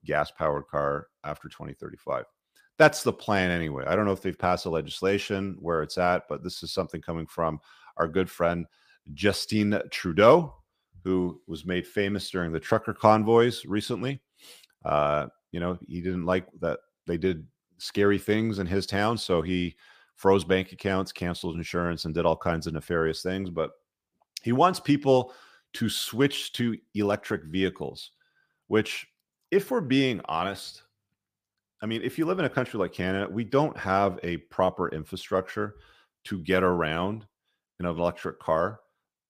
gas powered car after 2035. That's the plan, anyway. I don't know if they've passed the legislation where it's at, but this is something coming from our good friend, Justine Trudeau, who was made famous during the trucker convoys recently. Uh, you know, he didn't like that they did scary things in his town. So he froze bank accounts canceled insurance and did all kinds of nefarious things but he wants people to switch to electric vehicles which if we're being honest i mean if you live in a country like canada we don't have a proper infrastructure to get around in an electric car uh,